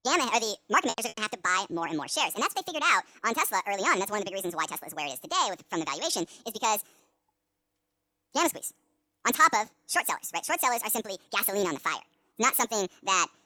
Gamma, or the market makers are going to have to buy more and more shares. And that's what they figured out on Tesla early on. And that's one of the big reasons why Tesla is where it is today with, from the valuation is because gamma squeeze on top of short sellers, right? Short sellers are simply gasoline on the fire. It's not something that